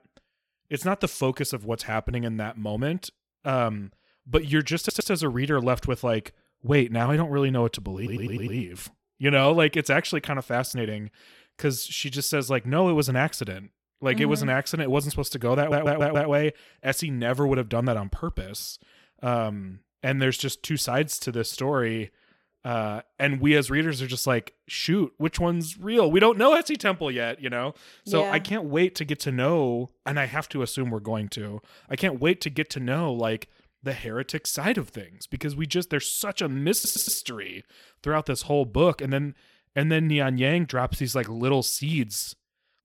it 's not the focus of what 's happening in that moment, um but you're just as a reader left with like, wait, now i don 't really know what to believe, you know like it's actually kind of fascinating because she just says like, no, it was an accident. Like mm-hmm. it was an accident. It wasn't supposed to go that way. Essie never would have done that on purpose. Um, and there's just two sides to this story. Uh, and we as readers are just like, shoot, which one's real? We don't know Essie Temple yet, you know? So yeah. I can't wait to get to know, and I have to assume we're going to. I can't wait to get to know, like, the heretic side of things because we just, there's such a mystery throughout this whole book. And then, and then Neon Yang drops these, like, little seeds.